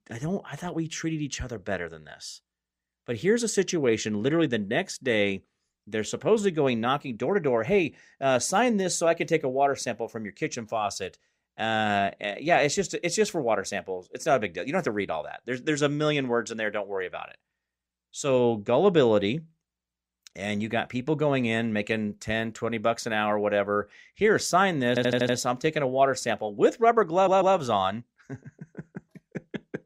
I don't, I thought we treated each other better than this. But here's a situation literally the next day, they're supposedly going knocking door to door. Hey, uh, sign this so I can take a water sample from your kitchen faucet. Uh, yeah, it's just, it's just for water samples. It's not a big deal. You don't have to read all that. There's, there's a million words in there. Don't worry about it. So, gullibility, and you got people going in making 10, 20 bucks an hour, whatever. Here, sign this. I'm taking a water sample with rubber gloves on.